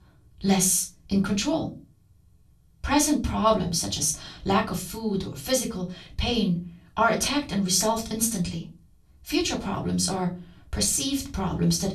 less in control. Present problems, such as lack of food or physical pain, are attacked and resolved instantly. Future problems are perceived problems that